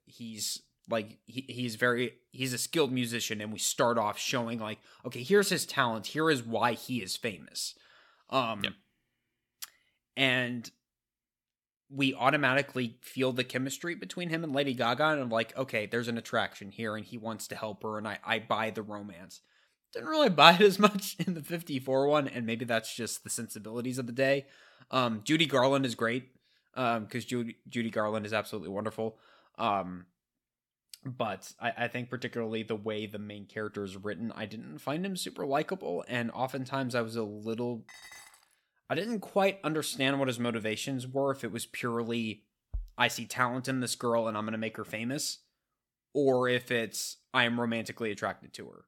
like he, he's very he's a skilled musician and we start off showing like okay here's his talent, here is why he is famous. Um yeah. and we automatically feel the chemistry between him and Lady Gaga, and I'm like, okay, there's an attraction here, and he wants to help her, and I, I buy the romance. Didn't really buy it as much in the 54 one, and maybe that's just the sensibilities of the day. Um, Judy Garland is great because um, Judy, Judy Garland is absolutely wonderful. Um, but I, I think, particularly the way the main character is written, I didn't find him super likable, and oftentimes I was a little. I didn't quite understand what his motivations were. If it was purely, I see talent in this girl, and I'm going to make her famous, or if it's I am romantically attracted to her.